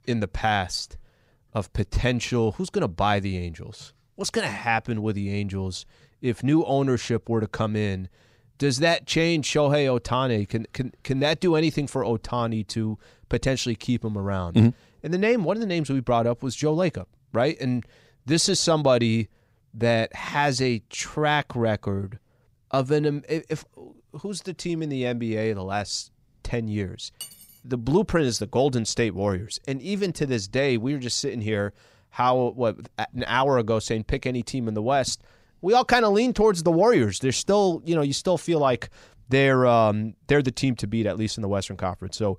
in the past of potential who's going to buy the angels what's going to happen with the angels if new ownership were to come in does that change shohei otani can can, can that do anything for otani to potentially keep him around mm-hmm. and the name one of the names we brought up was joe Lakeup, right and this is somebody that has a track record of an if who's the team in the nba in the last 10 years the blueprint is the Golden State Warriors, and even to this day, we were just sitting here, how what an hour ago saying pick any team in the West, we all kind of lean towards the Warriors. They're still, you know, you still feel like they're um, they're the team to beat at least in the Western Conference. So,